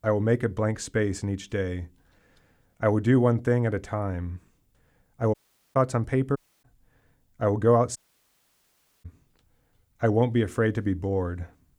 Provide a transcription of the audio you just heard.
I will make a blank space in each day. I will do one thing at a time. I will thoughts on paper. I will go outside I won't be afraid to be bored.